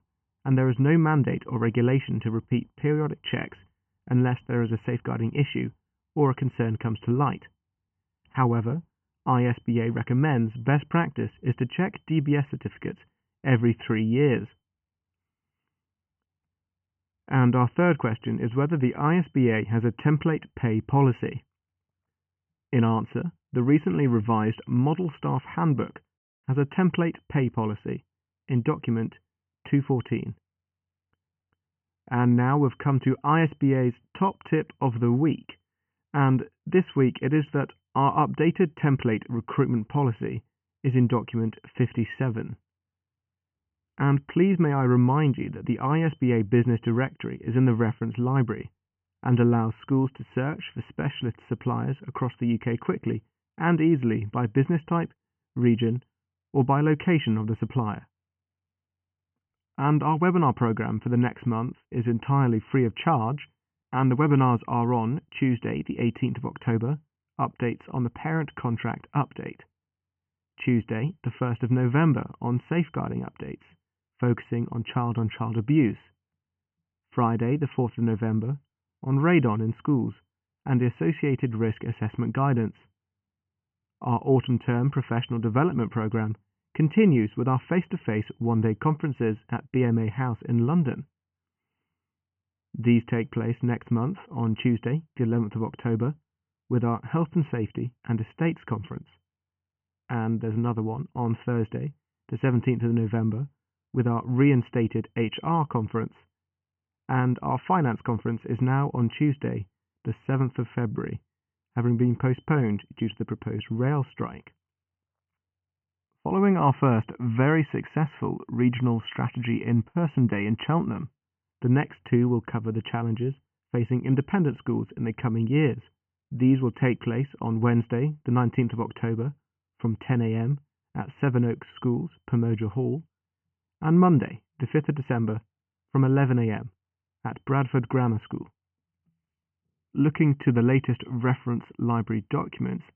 and there is no mandate or regulation to repeat periodic checks. Unless there is a safeguarding issue or a concern comes to light. However, ISBA recommends best practice is to check DBS certificates every three years. And our third question is whether the ISBA has a template pay policy. In answer, the recently revised Model Staff Handbook has a template pay policy in document 214. And now we've come to ISBA's top tip of the week. And this week it is that our updated template recruitment policy is in document 57. And please may I remind you that the ISBA business directory is in the reference library and allows schools to search for specialist suppliers across the UK quickly and easily by business type, region, or by location of the supplier and our webinar program for the next month is entirely free of charge and the webinars are on tuesday the 18th of october updates on the parent contract update tuesday the 1st of november on safeguarding updates focusing on child-on-child abuse friday the 4th of november on radon in schools and the associated risk assessment guidance our autumn term professional development program Continues with our face to face one day conferences at BMA House in London. These take place next month on Tuesday, the 11th of October, with our Health and Safety and Estates Conference. And there's another one on Thursday, the 17th of November, with our reinstated HR Conference. And our Finance Conference is now on Tuesday, the 7th of February, having been postponed due to the proposed rail strike. Following our first very successful regional strategy in Person Day in Cheltenham, the next two will cover the challenges facing independent schools in the coming years. These will take place on Wednesday, the 19th of October, from 10 a.m. at Seven Oaks Schools, Pomoja Hall, and Monday, the 5th of December, from 11 a.m at Bradford Grammar School looking to the latest reference library documents